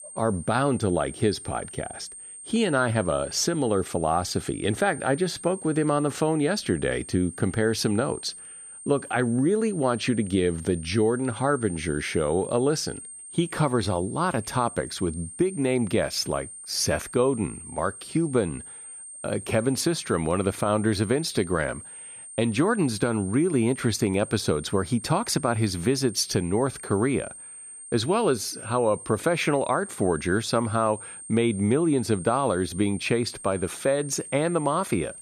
are bound to like his podcast. He and I have a similar philosophy. In fact, I just spoke with him on the phone yesterday to compare some notes. Look, I really want you to give the Jordan Harbinger Show a listen. He covers a lot of topics with big name guests like Seth Godin, Mark Cuban, uh, Kevin Systrom, one of the founders of Instagram. And Jordan's done really interesting episodes where he talks about his visits to North Korea. As well as how a professional art forger somehow made millions of dollars being chased by the feds and the mafia.